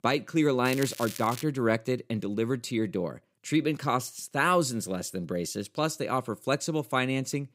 bite clear aligners are doctor directed and delivered to your door treatment costs thousands less than braces plus they offer flexible financing